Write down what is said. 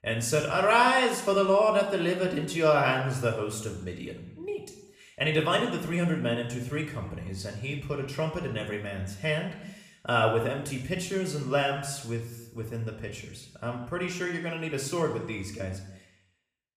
and said, "Arise, for the Lord hath delivered into your hands the host of Midian." and he divided the three hundred men into three companies and he put a trumpet in every man's hand uh, with empty pitchers and lamps with, within the pitchers i'm pretty sure you're going to need a sword with these guys.